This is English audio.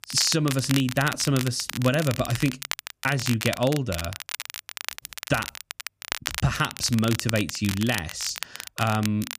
some of us need that some of us, whatever. But I think as you get older, that, Perhaps motivates you less, um,